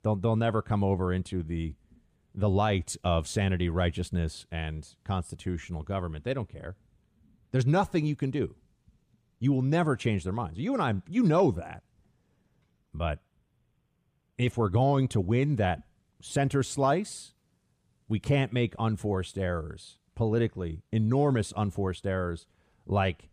They'll, they'll never come over into the the light of sanity, righteousness, and constitutional government. They don't care. There's nothing you can do. You will never change their minds. You and I, you know that. But if we're going to win that center slice, we can't make unforced errors politically, enormous unforced errors like